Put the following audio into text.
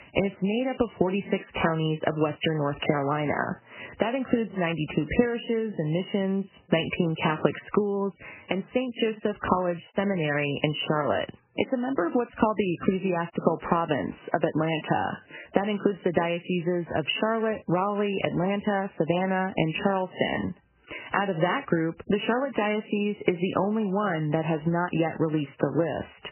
and it's made up of 46 counties of Western North Carolina. That includes 92 parishes and missions, 19 Catholic schools, and St. Joseph College Seminary in Charlotte. It's a member of what's called the Ecclesiastical Province of Atlanta. That includes the dioceses of Charlotte, Raleigh, Atlanta, Savannah, and Charleston. Out of that group, the Charlotte Diocese is the only one that has not yet released a list.